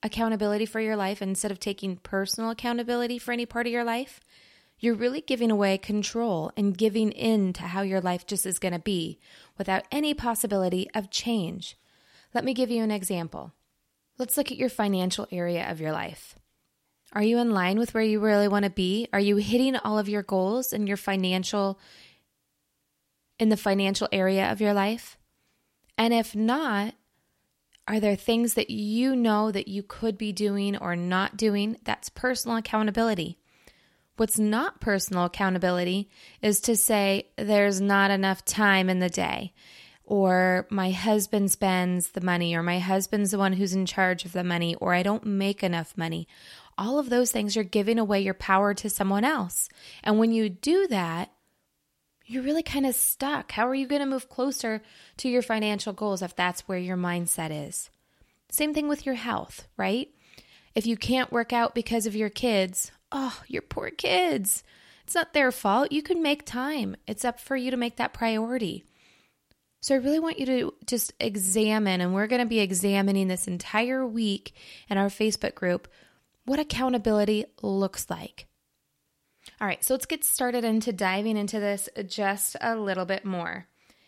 accountability for your life instead of taking personal accountability for any part of your life, you're really giving away control and giving in to how your life just is going to be without any possibility of change. Let me give you an example. Let's look at your financial area of your life. Are you in line with where you really want to be? Are you hitting all of your goals and your financial? In the financial area of your life? And if not, are there things that you know that you could be doing or not doing? That's personal accountability. What's not personal accountability is to say, there's not enough time in the day, or my husband spends the money, or my husband's the one who's in charge of the money, or I don't make enough money. All of those things, you're giving away your power to someone else. And when you do that, you're really kind of stuck. How are you going to move closer to your financial goals if that's where your mindset is? Same thing with your health, right? If you can't work out because of your kids, oh, your poor kids. It's not their fault. You can make time, it's up for you to make that priority. So I really want you to just examine, and we're going to be examining this entire week in our Facebook group what accountability looks like. All right, so let's get started into diving into this just a little bit more.